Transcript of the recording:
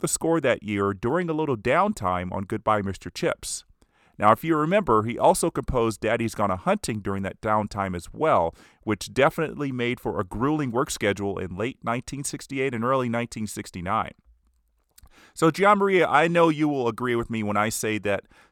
score that year during a little downtime on Goodbye Mr Chips. Now if you remember, he also composed Daddy's Gone Hunting during that downtime as well, which definitely made for a grueling work schedule in late 1968 and early 1969. So Gian Maria, I know you will agree with me when I say that